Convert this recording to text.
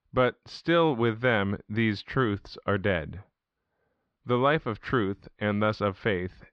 But still, with them, these truths are dead. The life of truth, and thus of faith,